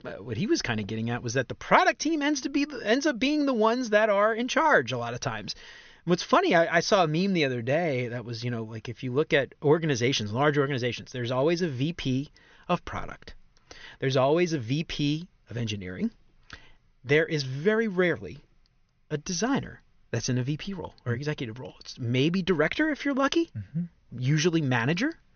what he was kind of getting at was that the product team ends to be ends up being the ones that are in charge a lot of times and what's funny I, I saw a meme the other day that was you know like if you look at organizations large organizations there's always a VP of product there's always a VP of engineering, there is very rarely a designer that's in a VP role or executive role. It's maybe director if you're lucky. Mm-hmm. Usually manager,